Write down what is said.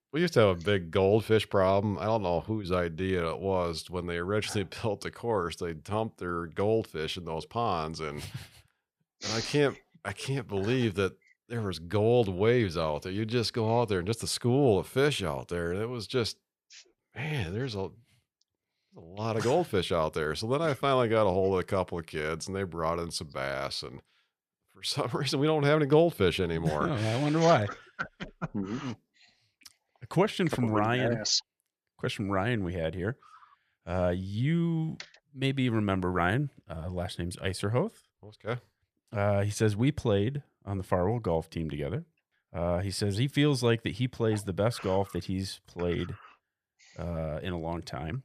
We used to have a big goldfish problem. I don't know whose idea it was when they originally built the course, they dumped their goldfish in those ponds and, and I can't I can't believe that there was gold waves out there. You'd just go out there and just a school of fish out there and it was just man, there's a, a lot of goldfish out there. So then I finally got a hold of a couple of kids and they brought in some bass and for some reason we don't have any goldfish anymore. I wonder why. Question from Good Ryan. Ass. Question from Ryan. We had here. Uh, you maybe remember Ryan. Uh, last name's Iserhoth. Okay. Uh, he says we played on the Farwell Golf Team together. Uh, he says he feels like that he plays the best golf that he's played uh, in a long time.